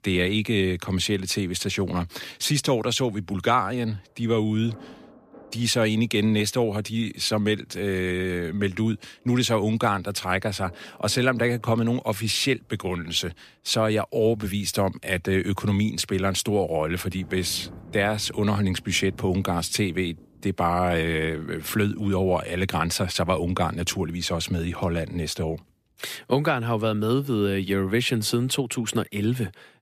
Det er ikke kommersielle tv-stationer. Sidste år der så vi Bulgarien, de var ude. De er så inde igen næste år, har de så meldt, øh, meldt ud. Nu er det så Ungarn, der trækker sig. Og selvom der ikke komme kommet nogen officiel begrundelse, så er jeg overbevist om, at økonomien spiller en stor rolle. Fordi hvis deres underholdningsbudget på Ungarns tv, det bare øh, flød ud over alle grænser, så var Ungarn naturligvis også med i Holland næste år. Ungarn har jo været med ved Eurovision siden